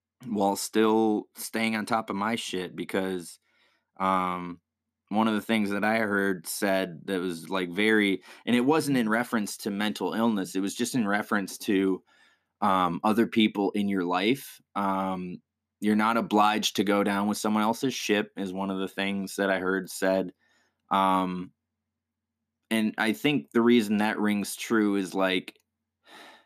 while still staying on top of my shit because um one of the things that I heard said that was like very and it wasn't in reference to mental illness, it was just in reference to um other people in your life. Um you're not obliged to go down with someone else's ship, is one of the things that I heard said. Um, and I think the reason that rings true is like,